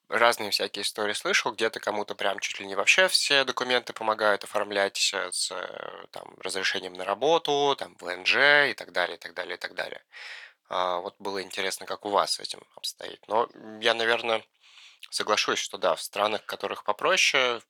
разные всякие истории слышал. Где-то кому-то прям чуть ли не вообще все документы помогают оформлять с там, разрешением на работу, там, в ЛНЖ и так далее, и так далее, и так далее. А, вот было интересно, как у вас с этим обстоит. Но я, наверное, соглашусь, что да, в странах, в которых попроще, в